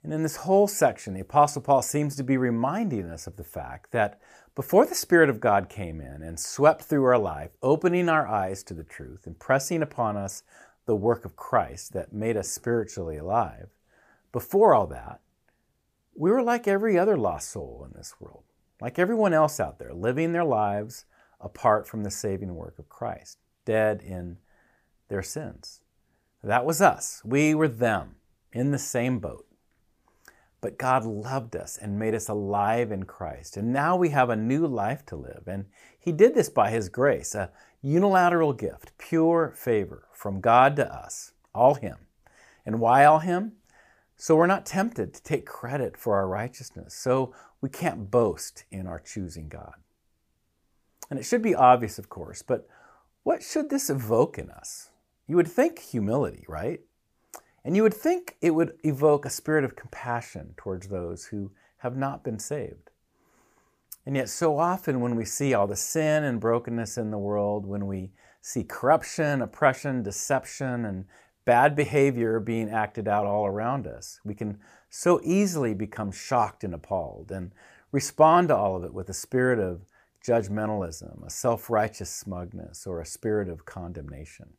And in this whole section, the Apostle Paul seems to be reminding us of the fact that. Before the Spirit of God came in and swept through our life, opening our eyes to the truth, impressing upon us the work of Christ that made us spiritually alive, before all that, we were like every other lost soul in this world, like everyone else out there, living their lives apart from the saving work of Christ, dead in their sins. That was us. We were them in the same boat. But God loved us and made us alive in Christ. And now we have a new life to live. And He did this by His grace, a unilateral gift, pure favor from God to us, all Him. And why all Him? So we're not tempted to take credit for our righteousness, so we can't boast in our choosing God. And it should be obvious, of course, but what should this evoke in us? You would think humility, right? And you would think it would evoke a spirit of compassion towards those who have not been saved. And yet, so often, when we see all the sin and brokenness in the world, when we see corruption, oppression, deception, and bad behavior being acted out all around us, we can so easily become shocked and appalled and respond to all of it with a spirit of judgmentalism, a self righteous smugness, or a spirit of condemnation.